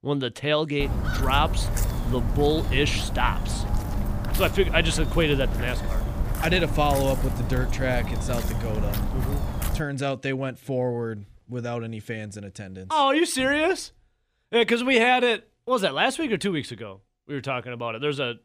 when the tailgate drops the bullish stops so i figured i just equated that to nascar i did a follow-up with the dirt track in south dakota mm-hmm. turns out they went forward without any fans in attendance oh are you serious um, Yeah, because we had it what was that last week or two weeks ago we were talking about it there's a